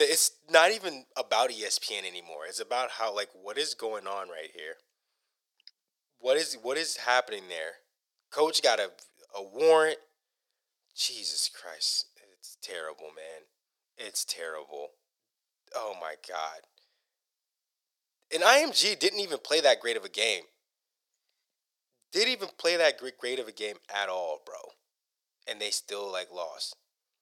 I, I it's not even about ESPN anymore. It's about how like what is going on right here? What is what is happening there? Coach got a, a warrant. Jesus Christ. It's terrible, man. It's terrible. Oh my god. And IMG didn't even play that great of a game. Didn't even play that great of a game at all, bro. And they still like lost.